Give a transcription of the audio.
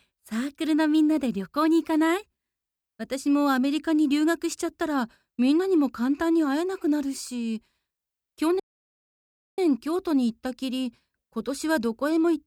サークルのみんなで旅行に行かない私もアメリカに留学しちゃったらみんなにも簡単に会えなくなるし去年京都に行ったきり今年はどこへも行